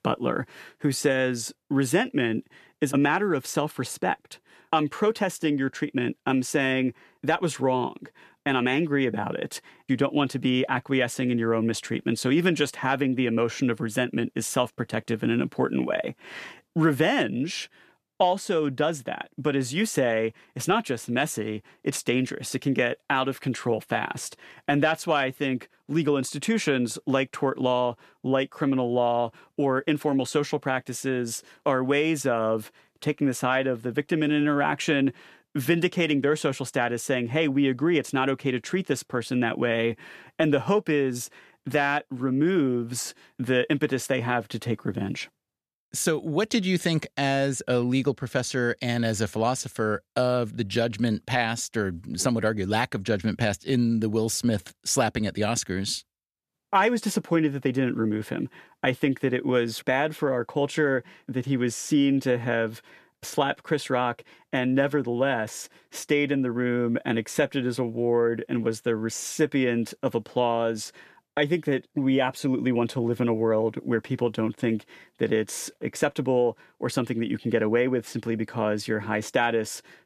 Butler, who says resentment is a matter of self respect. I'm protesting your treatment. I'm saying that was wrong and I'm angry about it. You don't want to be acquiescing in your own mistreatment. So even just having the emotion of resentment is self protective in an important way. Revenge. Also, does that. But as you say, it's not just messy, it's dangerous. It can get out of control fast. And that's why I think legal institutions like tort law, like criminal law, or informal social practices are ways of taking the side of the victim in an interaction, vindicating their social status, saying, hey, we agree it's not okay to treat this person that way. And the hope is that removes the impetus they have to take revenge. So, what did you think as a legal professor and as a philosopher of the judgment passed, or some would argue lack of judgment passed, in the Will Smith slapping at the Oscars? I was disappointed that they didn't remove him. I think that it was bad for our culture that he was seen to have slapped Chris Rock and nevertheless stayed in the room and accepted his award and was the recipient of applause. I think that we absolutely want to live in a world where people don't think that it's acceptable or something that you can get away with simply because you're high status